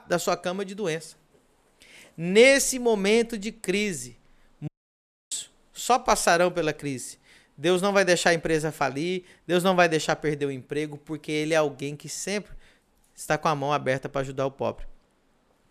da sua cama de doença. Nesse momento de crise, muitos só passarão pela crise. Deus não vai deixar a empresa falir, Deus não vai deixar perder o emprego, porque Ele é alguém que sempre está com a mão aberta para ajudar o pobre.